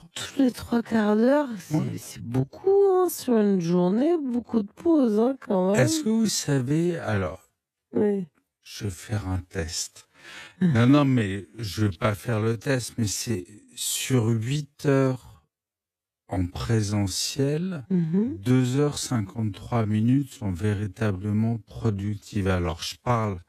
Tous les trois quarts d'heure, c'est, oui. c'est beaucoup hein, sur une journée, beaucoup de pauses hein, quand même. Est-ce que vous savez Alors, oui. je vais faire un test. Non, non, mais je vais pas faire le test, mais c'est sur 8 heures en présentiel, mm-hmm. 2h53 minutes sont véritablement productives. Alors, je parle